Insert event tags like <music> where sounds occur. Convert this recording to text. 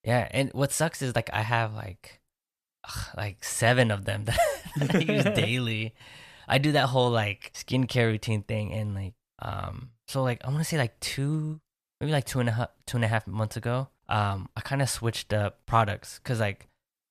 Yeah, and what sucks is like I have like ugh, like seven of them that <laughs> I use daily. <laughs> I do that whole like skincare routine thing, and like, um, so like I want to say like two, maybe like two and a half, two and a half months ago, um, I kind of switched up products because like